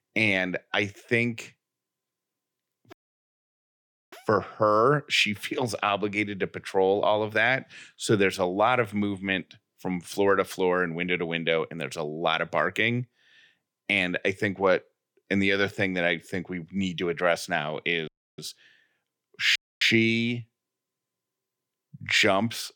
And I think for her, she feels obligated to patrol all of that. So there's a lot of movement from floor to floor and window to window, and there's a lot of barking. And I think what, and the other thing that I think we need to address now is. She jumps